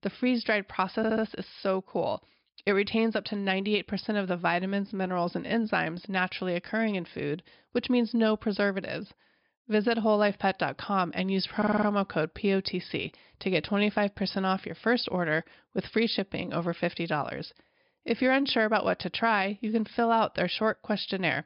The freeze dried process is so cool. It retains up to 98% of the vitamins, minerals, and enzymes naturally occurring in food, which means no preservatives. Visit WholeLifePet.com and use promo code POTC to get 25% off your first order with free shipping over $50. If you're unsure about what to try, you can fill out their short questionnaire